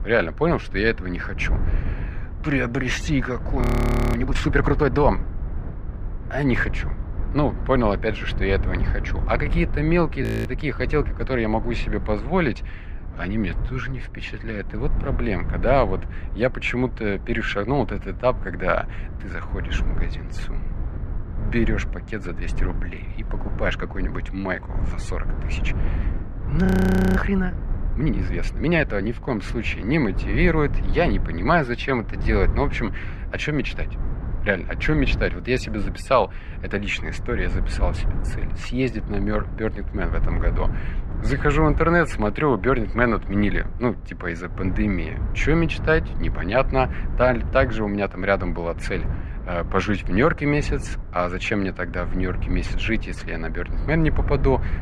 реально, понял, что я этого не хочу. Приобрести какой-нибудь супер крутой дом. А не хочу. Ну, понял, опять же, что я этого не хочу. А какие-то мелкие такие хотелки, которые я могу себе позволить, они мне тоже не впечатляют. И вот проблемка, да, вот я почему-то перешагнул вот этот этап, когда ты заходишь в магазин Цум берешь пакет за 200 рублей и покупаешь какой-нибудь Майкл за 40 тысяч. Нахрена? Мне неизвестно. Меня это ни в коем случае не мотивирует. Я не понимаю, зачем это делать. Ну, в общем, о чем мечтать? Реально, о чем мечтать? Вот я себе записал, это личная история, я записал себе цель съездить на Burning Мер- Man в этом году. Захожу в интернет, смотрю, Burning Man отменили. Ну, типа из-за пандемии. Что мечтать? Непонятно. Также у меня там рядом была цель пожить в Нью-Йорке месяц, а зачем мне тогда в Нью-Йорке месяц жить, если я на Burning не попаду,